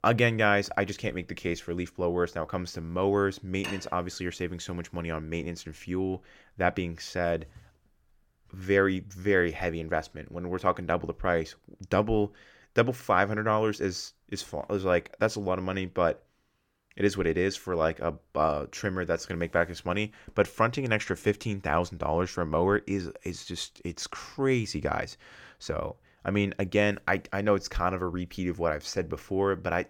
again, guys, I just can't make the case for leaf blowers. Now it comes to mowers, maintenance. Obviously, you're saving so much money on maintenance and fuel. That being said, very very heavy investment. When we're talking double the price, double. Double 500 dollars is, is is like that's a lot of money, but it is what it is for like a, a trimmer that's going to make back this money. But fronting an extra fifteen thousand dollars for a mower is is just it's crazy, guys. So I mean, again, I, I know it's kind of a repeat of what I've said before, but I